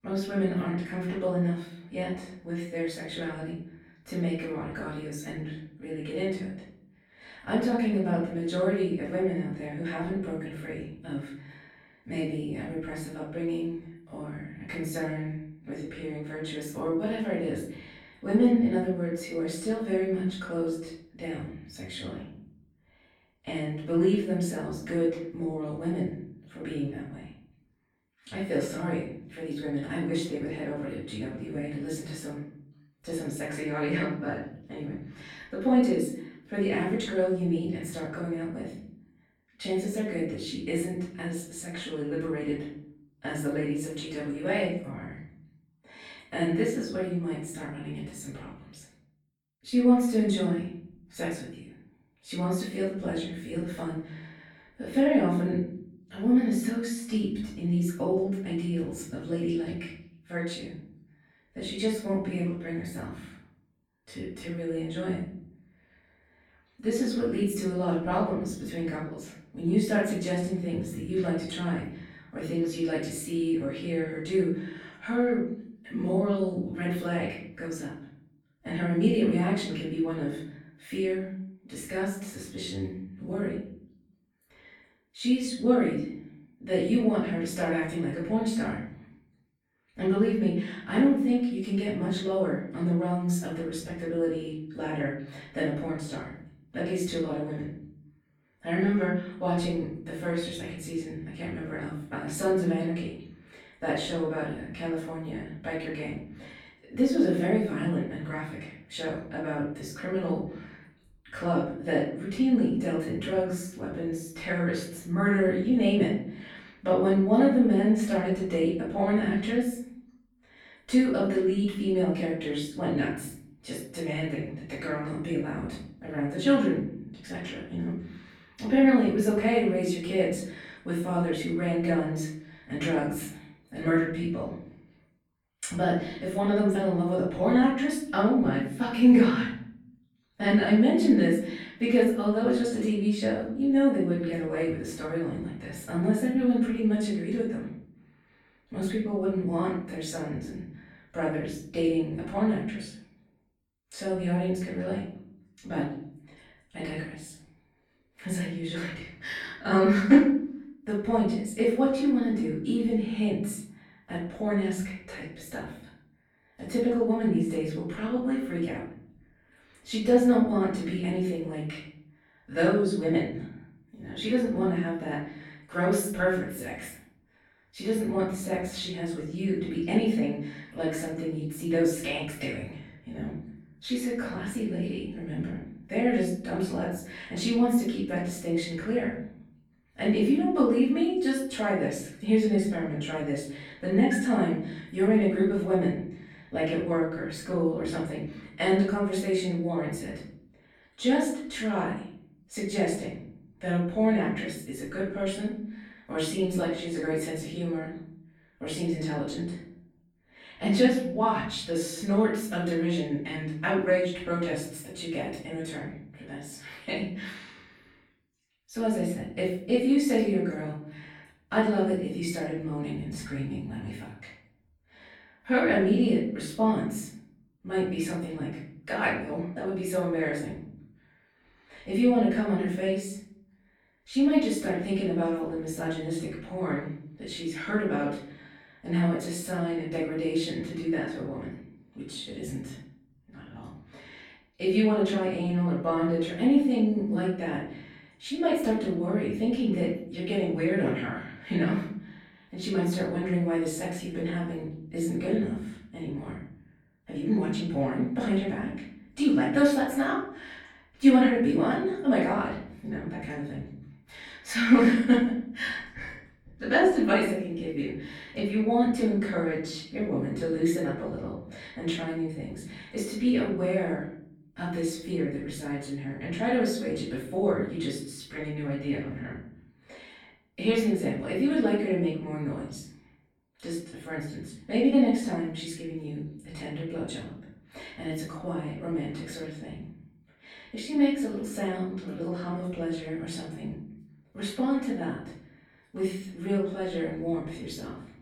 most women aren't comfortable enough yet with their sexuality to make erotic audios and really get into it. I'm talking about the majority of women out there who haven't broken free of maybe a repressive upbringing or a concern with appearing virtuous or whatever it is. Women, in other words, who are still very much closed down sexually and believe themselves good moral women for being that way i feel sorry for these women i wish they would head over to gwa to listen to some to some sexy audio but anyway the point is for the average girl you meet and start going out with chances are good that she isn't as sexually liberated as the ladies of gwa are and this is where you might start running into some problems she wants to enjoy sex with you she wants to feel the pleasure, feel the fun. But very often, a woman is so steeped in these old ideals of ladylike virtue that she just won't be able to bring herself to, to really enjoy it. This is what leads to a lot of problems between couples. When you start suggesting things that you'd like to try or things you'd like to see or hear her do, her moral red flag goes up. And her immediate reaction can be one of fear. Disgust, suspicion, worry. She's worried that you want her to start acting like a porn star. And believe me, I don't think you can get much lower on the rungs of the respectability ladder than a porn star, at least to a lot of women. I remember watching the first or second season, I can't remember, of uh, Sons of Anarchy, that show about a California biker gang. This was a very violent and graphic show about this criminal. Club that routinely dealt in drugs, weapons, terrorists, murder, you name it. But when one of the men started to date a porn actress, two of the lead female characters went nuts, just demanding that the girl not be allowed around the children, etc. You know? Apparently, it was okay to raise your kids with fathers who ran guns and drugs and murdered people. But if one of them fell in love with a porn actress, oh my fucking god and i mention this because although it's just a tv show you know they wouldn't get away with a storyline like this unless everyone pretty much agreed with them most people wouldn't want their sons and brothers dating a porn actress. so the audience could relate but i digress as i usually do um, the point is if what you want to do even hints at pornesque type stuff a typical woman these days will probably freak out she does not want to be anything like those women you know she doesn't want to have that gross pervert sex she doesn't want the sex she has with you to be anything like something you'd see those skanks doing you know. she's a classy lady remember they're just dumb sluts and she wants to keep that distinction clear and if you don't believe me just try this here's an experiment try this the next time you're in a group of women. Like at work or school or something, and the conversation warrants it, just try suggesting that a porn actress is a good person or seems like she has a great sense of humor or seems intelligent. And just watch the snorts of derision and outraged protests that you get in return for this, okay? so, as I said, if, if you say to your girl, I'd love it if you started moaning and screaming when we fuck. Her immediate response might be something like, God, no, that would be so embarrassing. If you want to come on her face, she might just start thinking about all the misogynistic porn that she's heard about and how it's a sign of degradation to do that to a woman, which it isn't, not at all. If you want to try anal or bondage or anything like that, she might start to worry, thinking that you're getting weird on her, you know? And she might start wondering why the sex you've been having. Isn't good enough anymore. Have you been watching porn behind her back? Do you like those sluts now? Do you want her to be one? Oh my God. You know, that kind of thing. So, the best advice I can give you if you want to encourage your woman to loosen up a little and try new things is to be aware of this fear that resides in her and try to assuage it before you just spring a new idea on her. Here's an example if you would like her to make more noise, just for instance, maybe the next time she's given you a tender blowjob and it's a quiet, romantic sort of thing, if she makes a little sound or a little hum of pleasure or something, respond to that with real pleasure and warmth yourself.